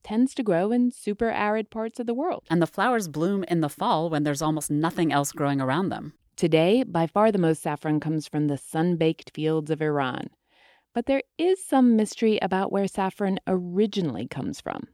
tends to grow in super arid parts of the world. And the flowers bloom in the fall when there's almost nothing else growing around them. Today, by far the most saffron comes from the sun-baked fields of Iran, but there is some mystery about where saffron originally comes from.